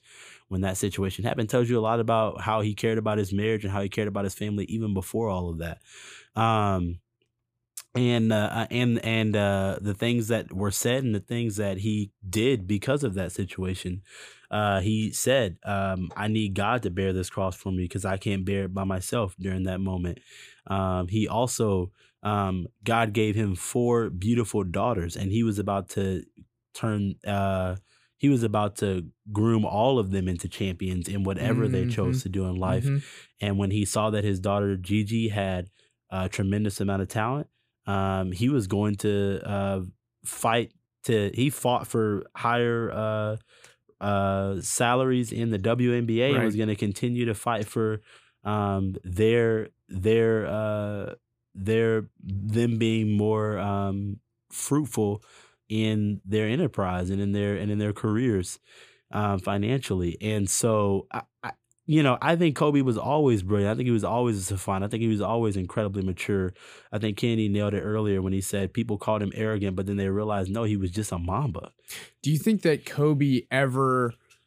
when that situation happened tells you a lot about how he cared about his marriage and how he cared about his family even before all of that um and, uh, and and and uh, the things that were said and the things that he did because of that situation, uh, he said, um, "I need God to bear this cross for me because I can't bear it by myself." During that moment, um, he also um, God gave him four beautiful daughters, and he was about to turn. Uh, he was about to groom all of them into champions in whatever mm-hmm. they chose to do in life. Mm-hmm. And when he saw that his daughter Gigi had a tremendous amount of talent um he was going to uh fight to he fought for higher uh uh salaries in the w n b a right. and was going to continue to fight for um their their uh their them being more um fruitful in their enterprise and in their and in their careers um uh, financially and so I, you know, I think Kobe was always brilliant. I think he was always a safan. I think he was always incredibly mature. I think Candy nailed it earlier when he said people called him arrogant, but then they realized no, he was just a mamba. Do you think that Kobe ever